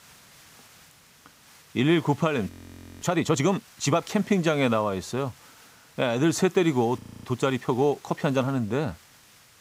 1198님, 차디, 저 지금 집앞 캠핑장에 나와 있어요. 애들 셋 때리고 돗자리 펴고 커피 한잔 하는데